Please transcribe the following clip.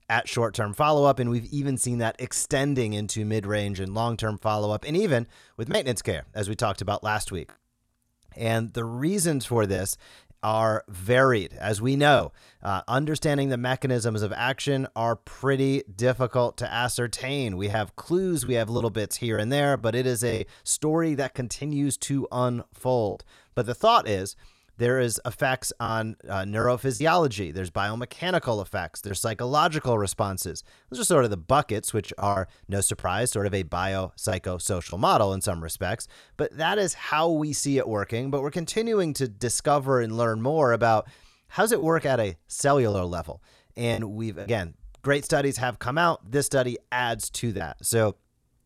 at short term follow up. And we've even seen that extending into mid range and long term follow up, and even with maintenance care, as we talked about last week. And the reasons for this. Are varied. As we know, uh, understanding the mechanisms of action are pretty difficult to ascertain. We have clues, we have little bits here and there, but it is a story that continues to unfold. But the thought is, there is effects on uh, neurophysiology there's biomechanical effects there's psychological responses those are sort of the buckets which are no surprise sort of a biopsychosocial model in some respects but that is how we see it working but we're continuing to discover and learn more about how does it work at a cellular level and we've again great studies have come out this study adds to that so